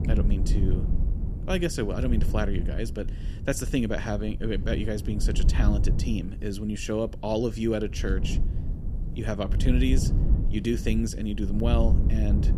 i don't mean to well, i guess i will. i don't mean to flatter you guys but that's the thing about having about you guys being such a talented team is when you show up all of you at a church you have opportunities you do things and you do them well and